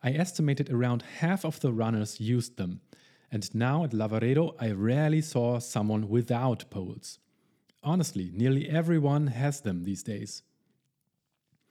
I estimated around half of the runners used them, and now at Lavaredo, I rarely saw someone without poles. Honestly, nearly everyone has them these days.